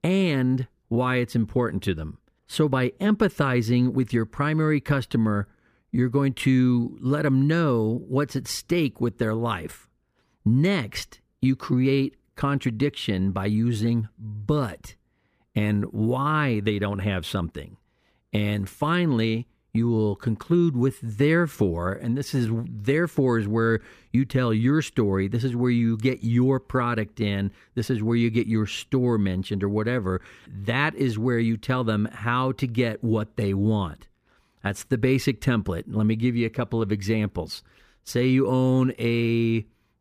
and why it's important to them. So by empathizing with your primary customer, you're going to let them know what's at stake with their life. Next, you create a Contradiction by using but and why they don't have something. And finally, you will conclude with therefore. And this is therefore is where you tell your story. This is where you get your product in. This is where you get your store mentioned or whatever. That is where you tell them how to get what they want. That's the basic template. Let me give you a couple of examples. Say you own a